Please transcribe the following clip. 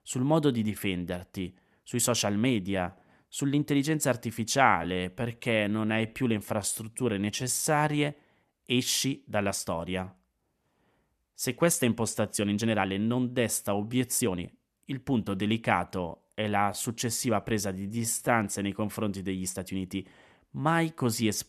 sul modo di difenderti, sui social media, sull'intelligenza artificiale, perché non hai più le infrastrutture necessarie, esci dalla storia. Se questa impostazione in generale non desta obiezioni, il punto delicato... E la successiva presa di distanza nei confronti degli stati uniti mai così